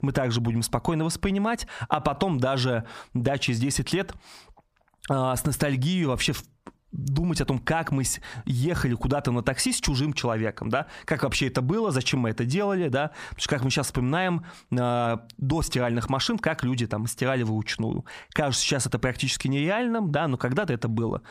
мы также будем спокойно воспринимать, а потом даже, да, через 10 лет, с ностальгией вообще думать о том, как мы ехали куда-то на такси с чужим человеком, да, как вообще это было, зачем мы это делали, да, потому что, как мы сейчас вспоминаем, до стиральных машин, как люди там стирали вручную. Кажется, сейчас это практически нереально, да, но когда-то это было.